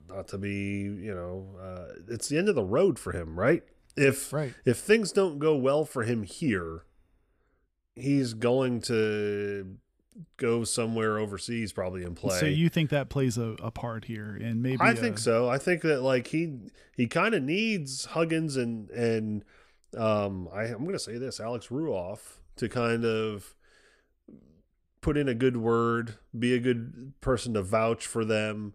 not to be, you know, uh, it's the end of the road for him, right? If right. if things don't go well for him here, he's going to go somewhere overseas probably in play. So you think that plays a, a part here and maybe I a- think so. I think that like he he kinda needs Huggins and and um I I'm gonna say this, Alex Ruoff to kind of put in a good word be a good person to vouch for them